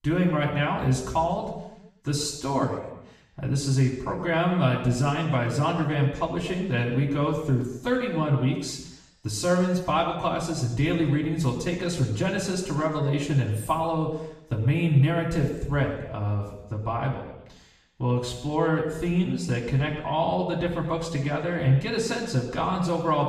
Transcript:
doing right now is called The Story uh, this is a program uh, designed by Zondervan Publishing that we go through 31 weeks. The sermons, Bible classes, and daily readings will take us from Genesis to Revelation and follow the main narrative thread of the Bible. We'll explore themes that connect all the different books together and get a sense of God's overall